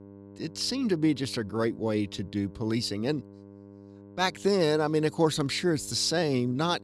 it seemed to be just a great way to do policing and. Back then, I mean, of course, I'm sure it's the same. Not